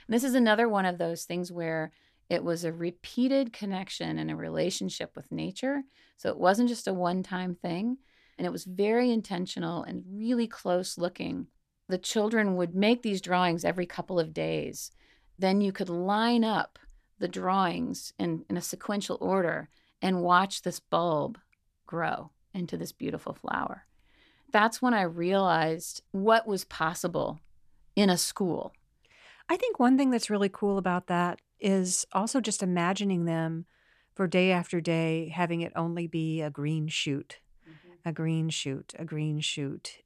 this is another one of those things where it was a repeated connection and a relationship with nature. So it wasn't just a one time thing. And it was very intentional and really close looking. The children would make these drawings every couple of days. Then you could line up the drawings in, in a sequential order. And watch this bulb grow into this beautiful flower. That's when I realized what was possible in a school. I think one thing that's really cool about that is also just imagining them for day after day having it only be a green shoot a green shoot a green shoot